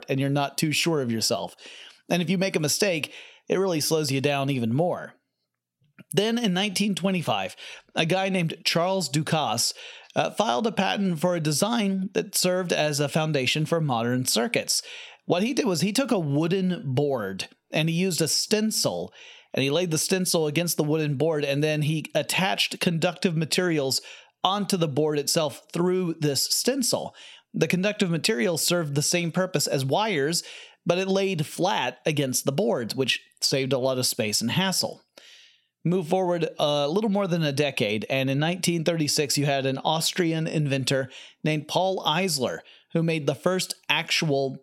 and you're not too sure of yourself. And if you make a mistake, it really slows you down even more. Then in 1925, a guy named Charles Ducasse. Uh, filed a patent for a design that served as a foundation for modern circuits. What he did was he took a wooden board and he used a stencil and he laid the stencil against the wooden board and then he attached conductive materials onto the board itself through this stencil. The conductive materials served the same purpose as wires, but it laid flat against the board, which saved a lot of space and hassle. Move forward a little more than a decade, and in 1936, you had an Austrian inventor named Paul Eisler, who made the first actual